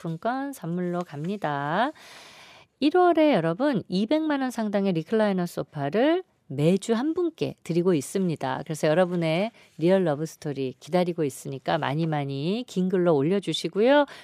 선물로 갑니다. 1월에 여러분 200만원 상당의 리클라이너 소파를 매주 한 분께 드리고 있습니다. 그래서 여러분의 리얼 러브 스토리 기다리고 있으니까 많이 많이 긴 글로 올려주시고요.